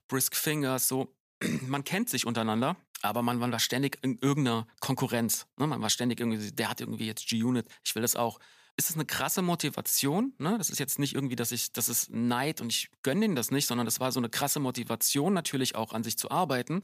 Brisk Fingers, so man kennt sich untereinander, aber man war ständig in irgendeiner Konkurrenz. Ne? Man war ständig irgendwie, der hat irgendwie jetzt G Unit, ich will das auch. Ist es eine krasse Motivation? Ne? Das ist jetzt nicht irgendwie, dass ich, das ist Neid und ich gönne Ihnen das nicht, sondern das war so eine krasse Motivation, natürlich auch an sich zu arbeiten.